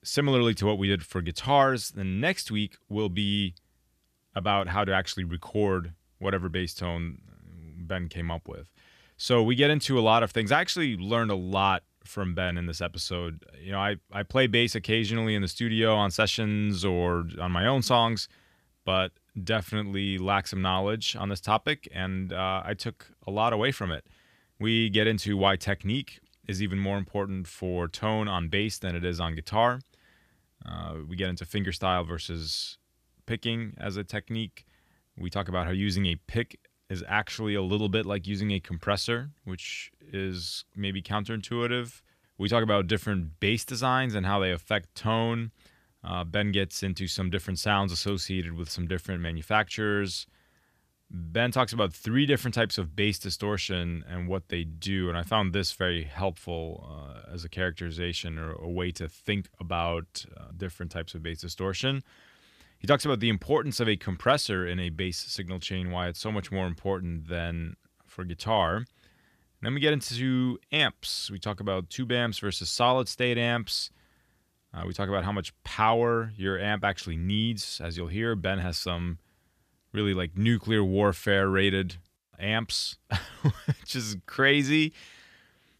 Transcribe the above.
similarly to what we did for guitars, the next week will be about how to actually record whatever bass tone Ben came up with. So, we get into a lot of things. I actually learned a lot from Ben in this episode. You know, I, I play bass occasionally in the studio on sessions or on my own songs, but definitely lack some knowledge on this topic. And uh, I took a lot away from it. We get into why technique. Is even more important for tone on bass than it is on guitar. Uh, we get into fingerstyle versus picking as a technique. We talk about how using a pick is actually a little bit like using a compressor, which is maybe counterintuitive. We talk about different bass designs and how they affect tone. Uh, ben gets into some different sounds associated with some different manufacturers. Ben talks about three different types of bass distortion and what they do. And I found this very helpful uh, as a characterization or a way to think about uh, different types of bass distortion. He talks about the importance of a compressor in a bass signal chain, why it's so much more important than for guitar. And then we get into amps. We talk about tube amps versus solid state amps. Uh, we talk about how much power your amp actually needs. As you'll hear, Ben has some. Really, like nuclear warfare rated amps, which is crazy.